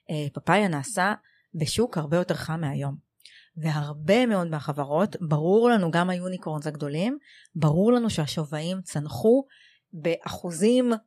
אה, אה, פאפאיה נעשה בשוק הרבה יותר חם מהיום והרבה מאוד מהחברות ברור לנו גם היוניקרונס הגדולים ברור לנו שהשווים צנחו באחוזים